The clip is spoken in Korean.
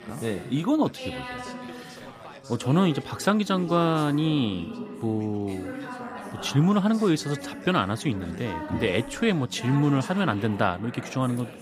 네. 이건 어떻게 보세요? 어, 저는 이제 박상기 장관이 뭐, 뭐 질문을 하는 거에 있어서 답변을 안할수 있는데, 근데 음. 애초에 뭐 질문을 하면 안 된다 뭐 이렇게 규정하는 건